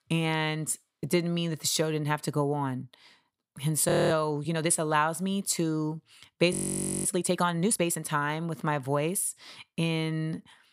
and it didn't mean that the show didn't have to go on. And so, you know, this allows me to basically take on new space and time with my voice in